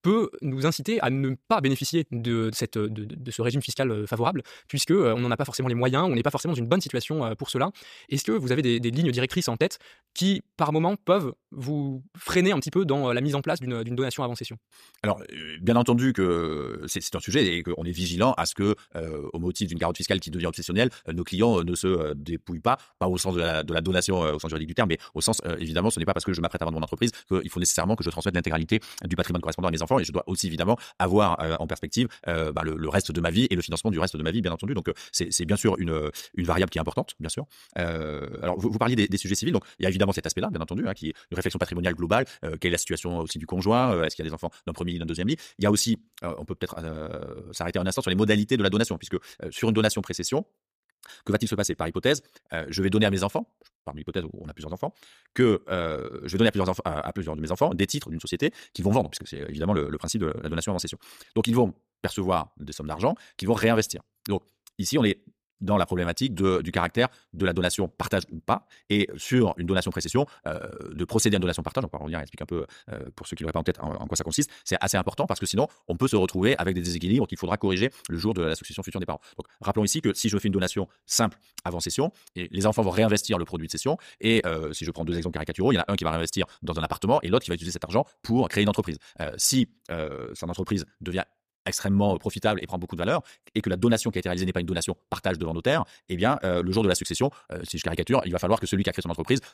peut nous inciter à ne pas bénéficier de cette de, de, de ce régime fiscal favorable puisque on n'en a pas forcément les moyens ou on n'est pas forcément dans une bonne situation pour cela est-ce que vous avez des, des lignes directrices en tête qui par moment peuvent vous freiner un petit peu dans la mise en place d'une d'une donation avant session alors bien entendu que c'est, c'est un sujet et qu'on est vigilant à ce que euh, au motif d'une carotte fiscale qui devient obsessionnelle euh, nos clients ne se euh, dépouillent pas pas au sens de la, de la donation euh, au sens juridique du terme, mais au sens, euh, évidemment, ce n'est pas parce que je m'apprête à vendre mon entreprise qu'il faut nécessairement que je transmette l'intégralité du patrimoine correspondant à mes enfants. Et je dois aussi, évidemment, avoir euh, en perspective euh, ben le, le reste de ma vie et le financement du reste de ma vie, bien entendu. Donc euh, c'est, c'est, bien sûr, une, une variable qui est importante, bien sûr. Euh, alors, vous, vous parliez des, des sujets civils, donc il y a évidemment cet aspect-là, bien entendu, hein, qui est une réflexion patrimoniale globale, euh, quelle est la situation aussi du conjoint, euh, est-ce qu'il y a des enfants d'un premier lit, d'un deuxième lit. Il y a aussi, euh, on peut peut-être euh, s'arrêter un instant sur les modalités de la donation, puisque euh, sur une donation précession, que va-t-il se passer Par hypothèse, euh, je vais donner à mes enfants, parmi l'hypothèse où on a plusieurs enfants, que euh, je vais donner à plusieurs enfants à plusieurs de mes enfants des titres d'une société qu'ils vont vendre puisque c'est évidemment le, le principe de la donation avant session. donc ils vont percevoir des sommes d'argent qu'ils vont réinvestir donc ici on est dans la problématique de du caractère de la donation partage ou pas et sur une donation précession, euh, de procéder à une donation de partage, on pourra revenir et expliquer un peu euh, pour ceux qui l'auraient pas en tête en, en quoi ça consiste. C'est assez important parce que sinon on peut se retrouver avec des déséquilibres qu'il faudra corriger le jour de la succession future des parents. Donc rappelons ici que si je fais une donation simple avant cession. Et les enfants vont réinvestir le produit de cession. Et euh, si je prends deux exemples caricaturaux, il y en a un qui va réinvestir dans un appartement et l'autre qui va utiliser cet argent pour créer une entreprise. Euh, si euh, son entreprise devient extrêmement profitable et prend beaucoup de valeur, et que la donation qui a été réalisée n'est pas une donation partage devant notaire, eh bien, euh, le jour de la succession, euh, si je caricature, il va falloir que celui qui a créé son entreprise